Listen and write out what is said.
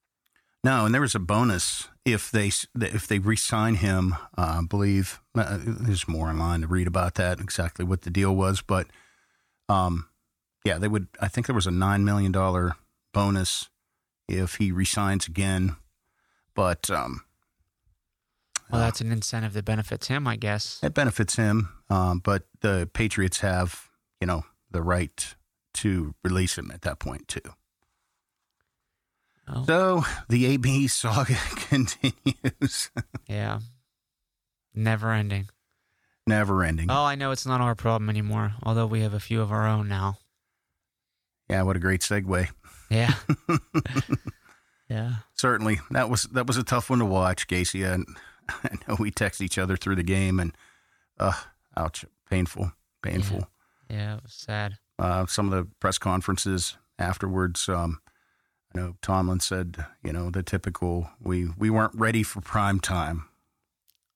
No, and there was a bonus if they if they resign sign him, uh, I believe uh, there's more online to read about that exactly what the deal was, but um yeah, they would I think there was a 9 million dollar bonus if he re-signs again, but um well that's uh, an incentive that benefits him, I guess. It benefits him, um but the Patriots have, you know, the right to release him at that point too, oh. so the A B saga continues. Yeah, never ending. Never ending. Oh, I know it's not our problem anymore. Although we have a few of our own now. Yeah, what a great segue. Yeah, yeah. Certainly, that was that was a tough one to watch, Gacy. I, I know we text each other through the game, and uh, ouch, painful, painful. Yeah, yeah it was sad. Uh, some of the press conferences afterwards. Um, I know Tomlin said, you know, the typical we, we weren't ready for prime time